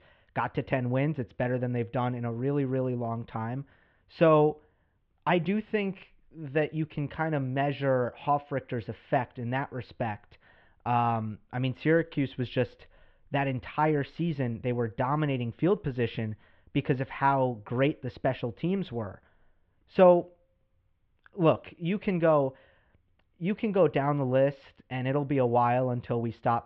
got to 10 wins. It's better than they've done in a really, really long time. So I do think that you can kind of measure Hoffrichter's effect in that respect. Um, I mean Syracuse was just that entire season they were dominating field position because of how great the special teams were. So look, you can go you can go down the list and it'll be a while until we stop